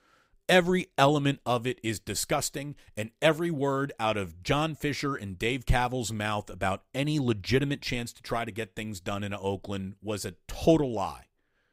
Every element of it is disgusting. And every word out of John Fisher and Dave Cavill's mouth about any legitimate chance to try to get things done in Oakland was a total lie.